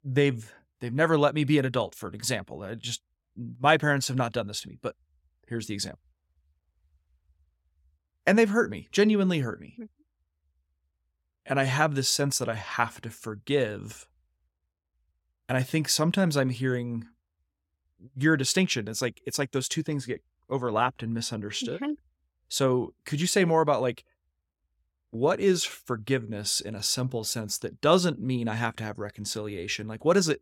they've they've never let me be an adult for an example. I just my parents have not done this to me, but here's the example. And they've hurt me, genuinely hurt me. And I have this sense that I have to forgive. And I think sometimes I'm hearing your distinction. It's like it's like those two things get overlapped and misunderstood. Mm-hmm. So, could you say more about like what is forgiveness in a simple sense that doesn't mean I have to have reconciliation? Like, what is it?